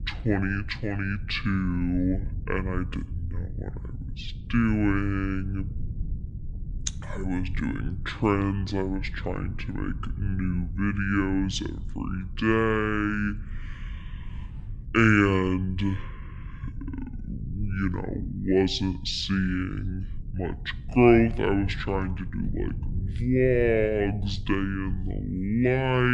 and I didn't know what I was doing. I was doing trends, I was trying to make new videos every day and you know wasn't seeing much growth. I was trying to do like vlogs, day in the